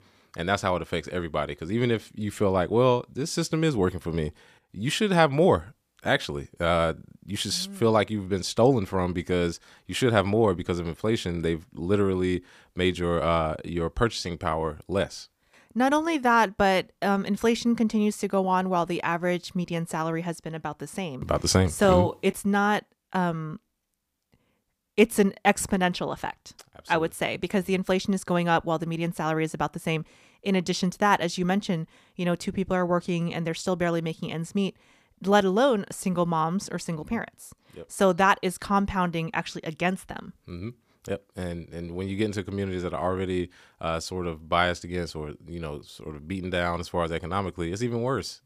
And that's how it affects everybody, because even if you feel like, well, this system is working for me, you should have more. Actually, uh, you should mm. feel like you've been stolen from because you should have more because of inflation. They've literally made your uh, your purchasing power less. Not only that, but um, inflation continues to go on while the average median salary has been about the same. About the same. So mm-hmm. it's not um, it's an exponential effect, Absolutely. I would say, because the inflation is going up while the median salary is about the same. In addition to that, as you mentioned, you know, two people are working and they're still barely making ends meet let alone single moms or single parents yep. so that is compounding actually against them mm-hmm. yep and and when you get into communities that are already uh, sort of biased against or you know sort of beaten down as far as economically it's even worse